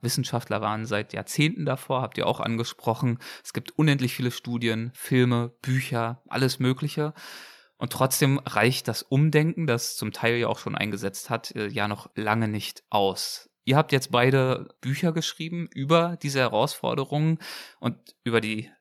Wissenschaftler waren seit Jahrzehnten davor, habt ihr auch angesprochen. Es gibt unendlich viele Studien, Filme, Bücher, alles Mögliche. Und trotzdem reicht das Umdenken, das zum Teil ja auch schon eingesetzt hat, ja noch lange nicht aus. Ihr habt jetzt beide Bücher geschrieben über diese Herausforderungen und über die